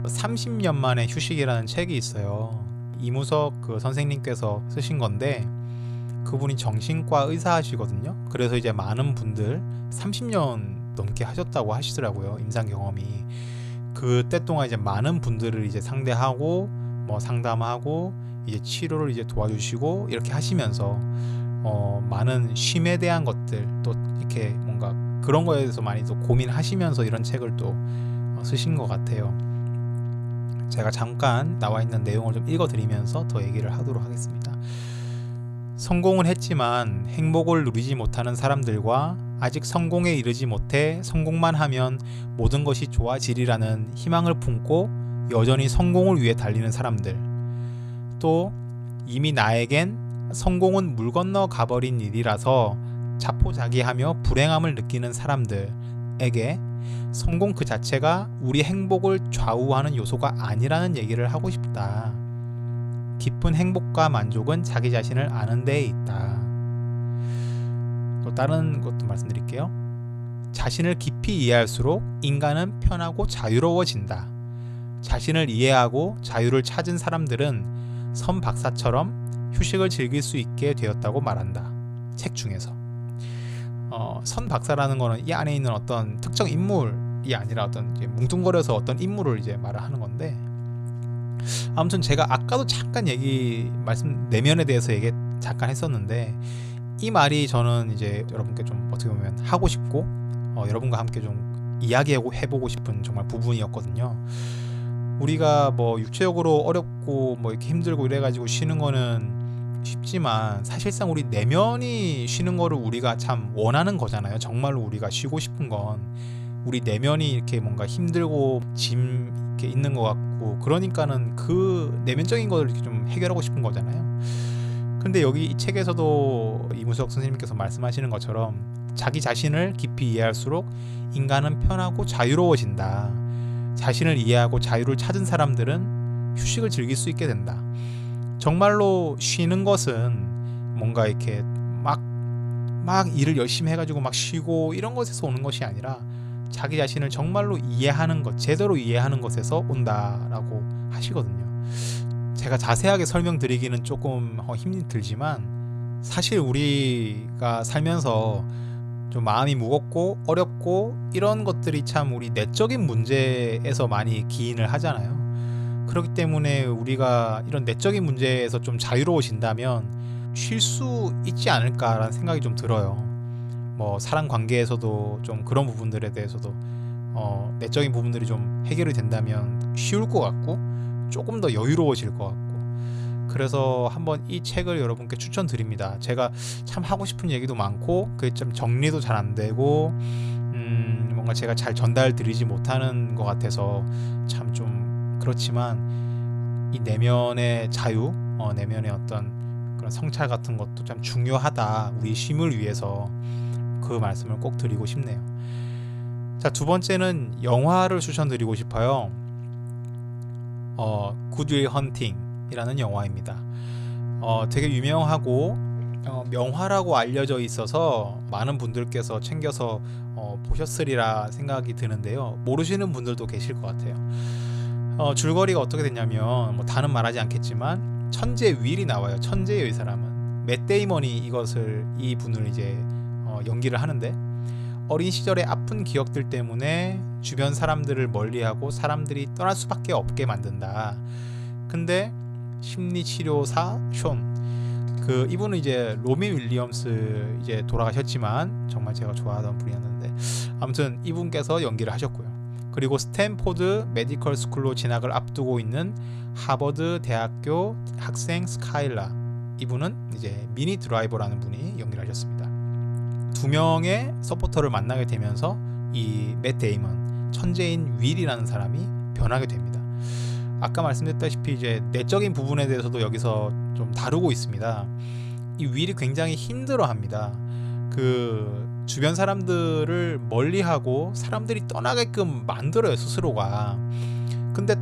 30년 만에 휴식이라는 책이 있어요. 이무석 그 선생님께서 쓰신 건데, 그분이 정신과 의사하시거든요. 그래서 이제 많은 분들 30년 넘게 하셨다고 하시더라고요, 임상 경험이. 그때 동안 이제 많은 분들을 이제 상대하고, 뭐 상담하고, 이제 치료를 이제 도와주시고, 이렇게 하시면서, 어, 많은 쉼에 대한 것들 또 이렇게 뭔가 그런 거에 대해서 많이 또 고민하시면서 이런 책을 또 어, 쓰신 것 같아요. 제가 잠깐 나와 있는 내용을 좀 읽어드리면서 더 얘기를 하도록 하겠습니다. 성공은 했지만 행복을 누리지 못하는 사람들과 아직 성공에 이르지 못해 성공만 하면 모든 것이 좋아지리라는 희망을 품고 여전히 성공을 위해 달리는 사람들 또 이미 나에겐 성공은 물 건너 가버린 일이라서 자포자기하며 불행함을 느끼는 사람들에게 성공 그 자체가 우리 행복을 좌우하는 요소가 아니라는 얘기를 하고 싶다. 깊은 행복과 만족은 자기 자신을 아는 데에 있다. 또 다른 것도 말씀드릴게요. 자신을 깊이 이해할수록 인간은 편하고 자유로워진다. 자신을 이해하고 자유를 찾은 사람들은 선 박사처럼 휴식을 즐길 수 있게 되었다고 말한다. 책 중에서 어, 선박사라는 것은 이 안에 있는 어떤 특정 인물이 아니라 어떤 이제 뭉뚱거려서 어떤 인물을 이제 말을 하는 건데 아무튼 제가 아까도 잠깐 얘기 말씀 내면에 대해서 얘기 잠깐 했었는데 이 말이 저는 이제 여러분께 좀 어떻게 보면 하고 싶고 어, 여러분과 함께 좀 이야기해 하고 보고 싶은 정말 부분이었거든요. 우리가 뭐 육체적으로 어렵고 뭐 이렇게 힘들고 이래가지고 쉬는 거는 쉽지만 사실상 우리 내면이 쉬는 거를 우리가 참 원하는 거잖아요. 정말로 우리가 쉬고 싶은 건 우리 내면이 이렇게 뭔가 힘들고 짐이 있는 것 같고 그러니까는 그 내면적인 것을 좀 해결하고 싶은 거잖아요. 그런데 여기 이 책에서도 이문석 선생님께서 말씀하시는 것처럼 자기 자신을 깊이 이해할수록 인간은 편하고 자유로워진다. 자신을 이해하고 자유를 찾은 사람들은 휴식을 즐길 수 있게 된다. 정말로 쉬는 것은 뭔가 이렇게 막, 막 일을 열심히 해가지고 막 쉬고 이런 것에서 오는 것이 아니라 자기 자신을 정말로 이해하는 것, 제대로 이해하는 것에서 온다라고 하시거든요. 제가 자세하게 설명드리기는 조금 힘이 들지만 사실 우리가 살면서 좀 마음이 무겁고 어렵고 이런 것들이 참 우리 내적인 문제에서 많이 기인을 하잖아요. 그렇기 때문에 우리가 이런 내적인 문제에서 좀 자유로워진다면 쉴수 있지 않을까라는 생각이 좀 들어요. 뭐 사랑 관계에서도 좀 그런 부분들에 대해서도 어 내적인 부분들이 좀 해결이 된다면 쉬울 것 같고 조금 더 여유로워질 것 같고 그래서 한번 이 책을 여러분께 추천드립니다. 제가 참 하고 싶은 얘기도 많고 그게 좀 정리도 잘안 되고 음 뭔가 제가 잘 전달드리지 못하는 것 같아서 참좀 그렇지만 이 내면의 자유, 어, 내면의 어떤 그런 성찰 같은 것도 참 중요하다. 우리 쉼을 위해서 그 말씀을 꼭 드리고 싶네요. 자두 번째는 영화를 추천드리고 싶어요. 어 '굿윌 헌팅'이라는 영화입니다. 어 되게 유명하고 어, 명화라고 알려져 있어서 많은 분들께서 챙겨서 어, 보셨으리라 생각이 드는데요. 모르시는 분들도 계실 것 같아요. 어 줄거리가 어떻게 됐냐면 뭐 다른 말 하지 않겠지만 천재 위일이 나와요 천재의 사람은 맷 데이먼이 이것을 이 분을 이제 어 연기를 하는데 어린 시절의 아픈 기억들 때문에 주변 사람들을 멀리하고 사람들이 떠날 수밖에 없게 만든다 근데 심리치료사 쇼그 이분은 이제 로미 윌리엄스 이제 돌아가셨지만 정말 제가 좋아하던 분이었는데 아무튼 이분께서 연기를 하셨고요. 그리고 스탠포드 메디컬 스쿨로 진학을 앞두고 있는 하버드 대학교 학생 스카일라 이분은 이제 미니 드라이버라는 분이 연결하셨습니다. 두 명의 서포터를 만나게 되면서 이맷데이먼 천재인 윌이라는 사람이 변하게 됩니다. 아까 말씀드렸다시피 이제 내적인 부분에 대해서도 여기서 좀 다루고 있습니다. 이 윌이 굉장히 힘들어합니다. 그 주변 사람들을 멀리하고 사람들이 떠나게끔 만들어요 스스로가 근데